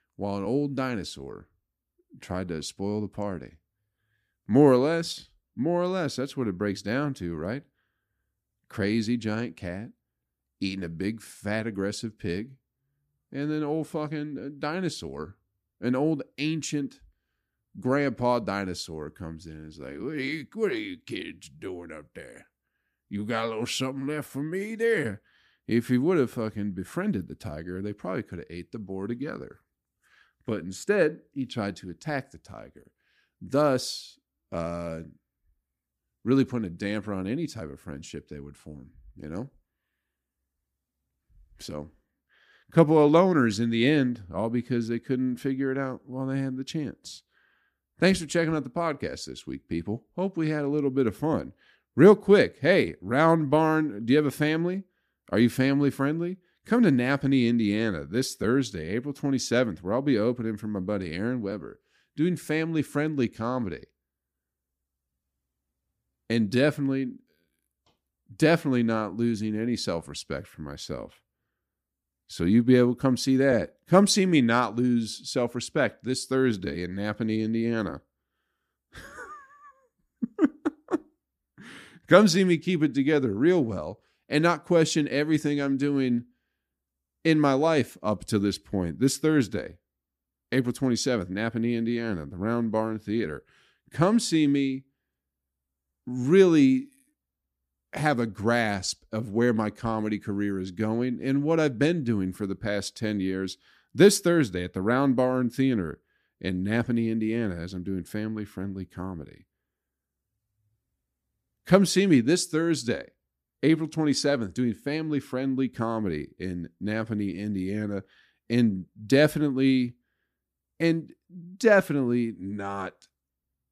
while an old dinosaur tried to spoil the party. More or less, more or less, that's what it breaks down to, right? Crazy giant cat eating a big fat aggressive pig and an old fucking dinosaur, an old ancient. Grandpa dinosaur comes in and is like, what are, you, what are you kids doing up there? You got a little something left for me there? If he would have fucking befriended the tiger, they probably could have ate the boar together. But instead, he tried to attack the tiger, thus uh, really putting a damper on any type of friendship they would form, you know? So, a couple of loners in the end, all because they couldn't figure it out while they had the chance. Thanks for checking out the podcast this week, people. Hope we had a little bit of fun. Real quick hey, Round Barn, do you have a family? Are you family friendly? Come to Napanee, Indiana this Thursday, April 27th, where I'll be opening for my buddy Aaron Weber, doing family friendly comedy. And definitely, definitely not losing any self respect for myself. So, you'd be able to come see that. Come see me not lose self respect this Thursday in Napanee, Indiana. come see me keep it together real well and not question everything I'm doing in my life up to this point. This Thursday, April 27th, Napanee, Indiana, the Round Barn Theater. Come see me really have a grasp of where my comedy career is going and what I've been doing for the past 10 years this Thursday at the Round Barn Theater in Napanee, Indiana as I'm doing family-friendly comedy come see me this Thursday April 27th doing family-friendly comedy in Napanee, Indiana and definitely and definitely not